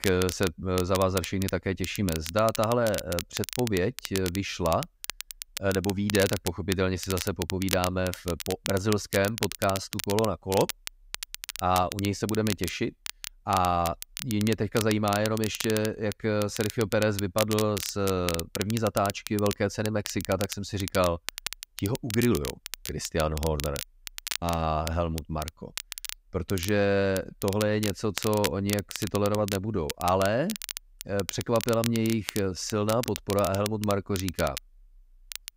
se za vás a všechny také těšíme. Zda tahle předpověď vyšla nebo vyjde, tak pochopitelně si zase popovídáme v brazilském podcastu Kolo na Kolo a u něj se budeme těšit a mě teďka zajímá jenom ještě, jak Sergio Perez vypadl z první zatáčky velké ceny Mexika, tak jsem si říkal, ti ho ugrilujou, Christian Horner a Helmut Marko. Protože tohle je něco, co oni jak si tolerovat nebudou. Ale překvapila mě jejich silná podpora a Helmut Marko říká,